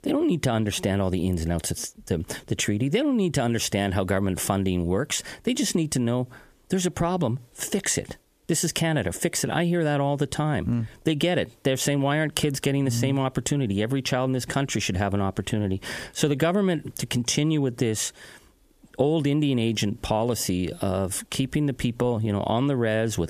They don't need to understand all the ins and outs of the, the treaty. They don't need to understand how government funding works. They just need to know there's a problem, fix it. This is Canada, fix it. I hear that all the time. Mm. They get it. They're saying, why aren't kids getting the mm-hmm. same opportunity? Every child in this country should have an opportunity. So the government, to continue with this, old indian agent policy of keeping the people you know on the res